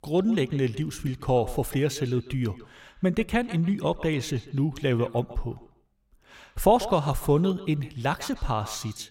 grundlæggende livsvilkår for flercellede dyr, men det kan en ny opdagelse nu lave om på. Forskere har fundet en lakseparasit